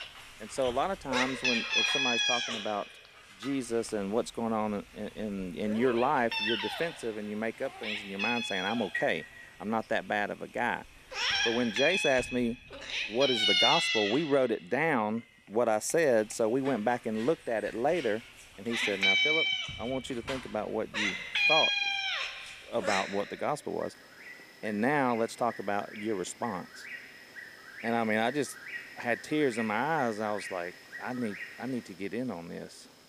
and so a lot of times when if somebody's talking about Jesus and what's going on in, in in your life, you're defensive and you make up things in your mind saying I'm okay, I'm not that bad of a guy, but when Jace asked me what is the gospel, we wrote it down what I said, so we went back and looked at it later, and he said, now Philip i want you to think about what you thought about what the gospel was and now let's talk about your response and i mean i just had tears in my eyes i was like i need i need to get in on this